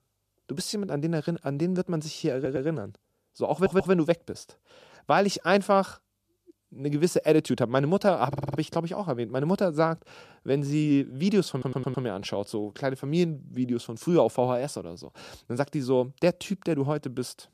du bist jemand, an den errin, an den wird man sich hier erinnern, so auch wenn du weg bist. Weil ich einfach eine gewisse Attitude habe. Meine Mutter, habe ich glaube ich auch erwähnt, meine Mutter sagt, wenn sie Videos von mir anschaut, so kleine Familienvideos von früher auf VHS oder so, dann sagt die so, der Typ, der du heute bist,